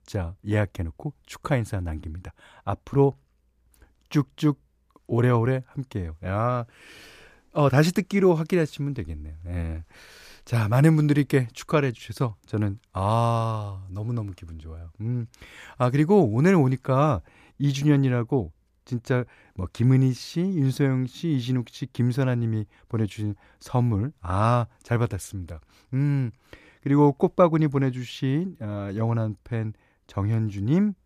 예약해놓고 축하 인사 남깁니다. 앞으로 쭉쭉 오래오래 함께해요. 아, 어, 다시 듣기로 확인하시면 되겠네요. 예. 자, 많은 분들께 축하를 해주셔서 저는, 아, 너무너무 기분 좋아요. 음, 아, 그리고 오늘 오니까 2주년이라고 진짜 뭐 김은희 씨, 윤소영 씨, 이진욱 씨, 김선아님이 보내주신 선물 아잘 받았습니다. 음, 그리고 꽃바구니 보내주신 어, 영원한 팬 정현주님